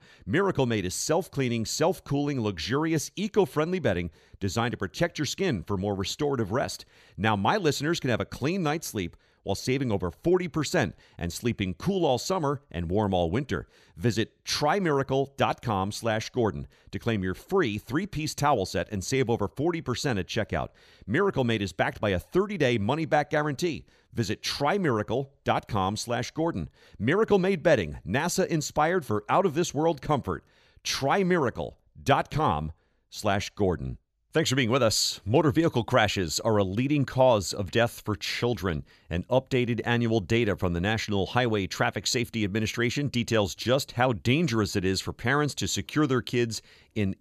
Miracle Made is self cleaning, self cooling, luxurious, eco friendly bedding designed to protect your skin for more restorative rest. Now, my listeners can have a clean night's sleep while saving over 40% and sleeping cool all summer and warm all winter. Visit trymiracle.com/gordon to claim your free 3-piece towel set and save over 40% at checkout. Miracle-Made is backed by a 30-day money-back guarantee. Visit trymiracle.com/gordon. Miracle-Made bedding, NASA-inspired for out-of-this-world comfort. trymiracle.com/gordon. Thanks for being with us. Motor vehicle crashes are a leading cause of death for children, and updated annual data from the National Highway Traffic Safety Administration details just how dangerous it is for parents to secure their kids in